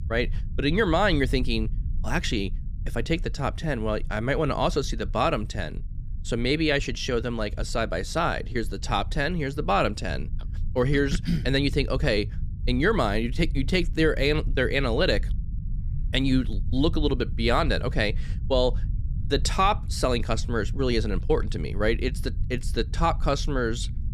right but in your mind you're thinking well actually if i take the top 10 well i might want to also see the bottom 10 so maybe I should show them like a side by side. Here's the top ten. Here's the bottom ten, or here's. And then you think, okay, in your mind, you take you take their their analytic, and you look a little bit beyond it. Okay, well, the top selling customers really isn't important to me, right? It's the it's the top customers